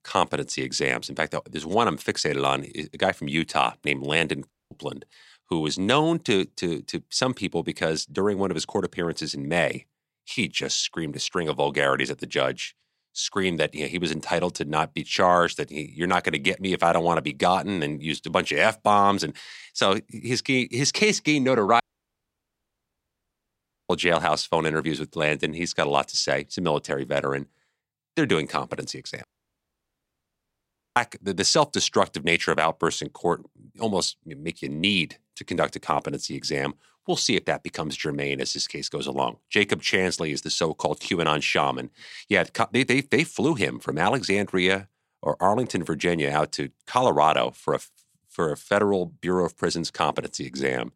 competency exams. In fact, there's one I'm fixated on: a guy from Utah named Landon Copeland, who is known to, to to some people because during one of his court appearances in May, he just screamed a string of vulgarities at the judge screamed that you know, he was entitled to not be charged, that he, you're not going to get me if I don't want to be gotten, and used a bunch of F-bombs. And so his, his case gained notoriety couple of jailhouse phone interviews with Landon. He's got a lot to say. He's a military veteran. They're doing competency exams. lack, the, the self-destructive nature of outbursts in court almost make you need to conduct a competency exam. We'll see if that becomes germane as this case goes along. Jacob Chansley is the so-called QAnon shaman. Yeah, they, they they flew him from Alexandria or Arlington, Virginia, out to Colorado for a for a Federal Bureau of Prisons competency exam,